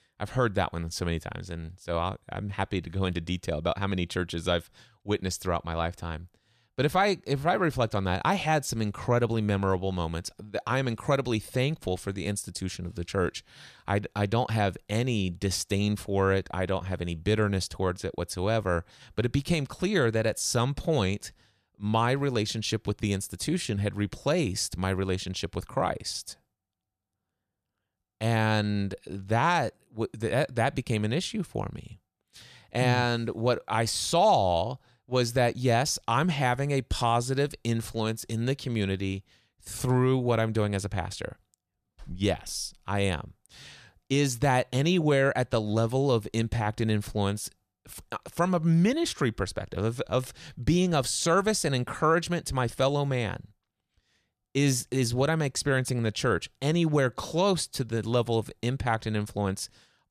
I've heard that one so many times. And so I'll, I'm happy to go into detail about how many churches I've witnessed throughout my lifetime. But if I, if I reflect on that, I had some incredibly memorable moments. I'm incredibly thankful for the institution of the church. I, I don't have any disdain for it, I don't have any bitterness towards it whatsoever. But it became clear that at some point, my relationship with the institution had replaced my relationship with Christ and that that became an issue for me and mm. what i saw was that yes i'm having a positive influence in the community through what i'm doing as a pastor yes i am is that anywhere at the level of impact and influence from a ministry perspective of, of being of service and encouragement to my fellow man, is, is what I'm experiencing in the church anywhere close to the level of impact and influence